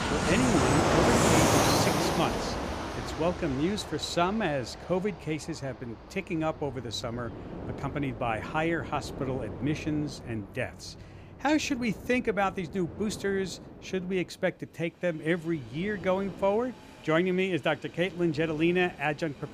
for anyone over the age of six months. It's welcome news for some as COVID cases have been ticking up over the summer, accompanied by higher hospital admissions and deaths. How should we think about these new boosters? Should we expect to take them every year going forward? Joining me is Dr. Caitlin Jettalina, adjunct